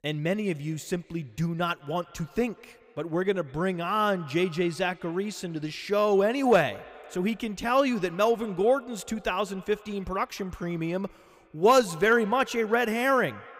And many of you simply do not want to think. But we're going to bring on JJ Zacharyson to the show anyway. So he can tell you that Melvin Gordon's 2015 production premium was very much a red herring.